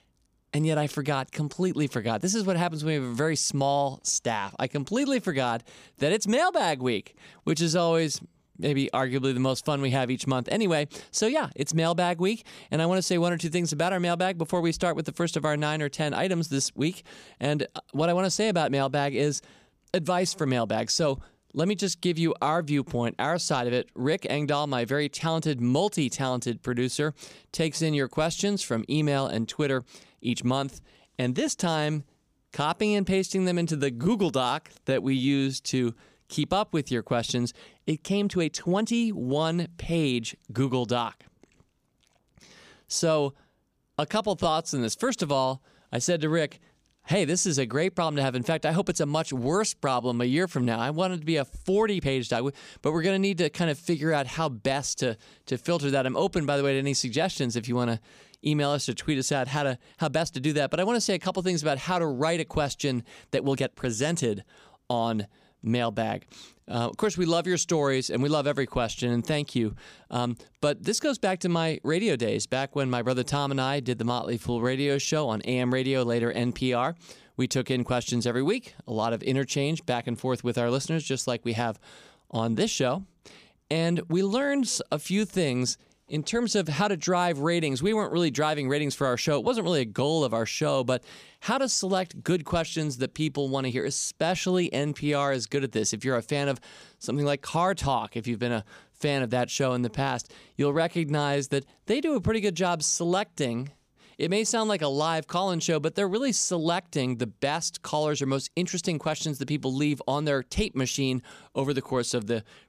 And yet, I forgot, completely forgot. This is what happens when we have a very small staff. I completely forgot that it's mailbag week, which is always maybe arguably the most fun we have each month anyway. So, yeah, it's mailbag week. And I want to say one or two things about our mailbag before we start with the first of our nine or 10 items this week. And what I want to say about mailbag is advice for mailbag. So, let me just give you our viewpoint, our side of it. Rick Engdahl, my very talented, multi talented producer, takes in your questions from email and Twitter. Each month, and this time, copying and pasting them into the Google Doc that we use to keep up with your questions, it came to a 21 page Google Doc. So, a couple of thoughts on this. First of all, I said to Rick, Hey, this is a great problem to have. In fact, I hope it's a much worse problem a year from now. I want it to be a 40-page doc, but we're gonna to need to kind of figure out how best to, to filter that. I'm open, by the way, to any suggestions if you wanna email us or tweet us out how to how best to do that. But I want to say a couple things about how to write a question that will get presented on mailbag uh, of course we love your stories and we love every question and thank you um, but this goes back to my radio days back when my brother tom and i did the motley fool radio show on am radio later npr we took in questions every week a lot of interchange back and forth with our listeners just like we have on this show and we learned a few things in terms of how to drive ratings, we weren't really driving ratings for our show. It wasn't really a goal of our show, but how to select good questions that people want to hear, especially NPR is good at this. If you're a fan of something like Car Talk, if you've been a fan of that show in the past, you'll recognize that they do a pretty good job selecting. It may sound like a live call in show, but they're really selecting the best callers or most interesting questions that people leave on their tape machine over the course of the